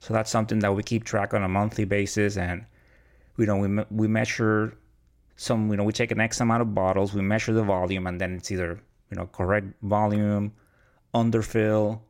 so that's something that we keep track on a monthly basis and you know, we don't we measure some you know we take an x amount of bottles we measure the volume and then it's either you know correct volume underfill